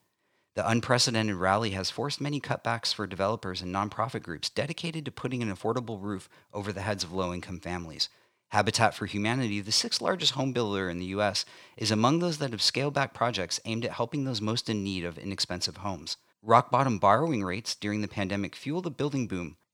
The unprecedented rally has forced many cutbacks for developers and nonprofit groups dedicated to putting an affordable roof over the heads of low income families. Habitat for Humanity, the 6th largest home builder in the US, is among those that have scaled back projects aimed at helping those most in need of inexpensive homes. Rock-bottom borrowing rates during the pandemic fueled the building boom